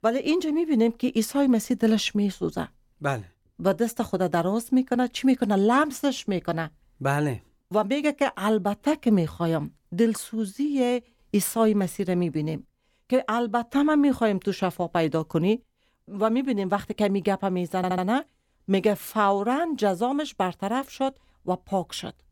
بله اینجا می که ایسای مسیح دلش می بله و دست خدا دراز میکنه چی میکنه لمسش میکنه بله و میگه که البته که میخوایم دلسوزی ایسای مسیح رو میبینیم که البته من میخوایم تو شفا پیدا کنی و میبینیم وقتی که میگپ میزنه میگه فورا جزامش برطرف شد و پاک شد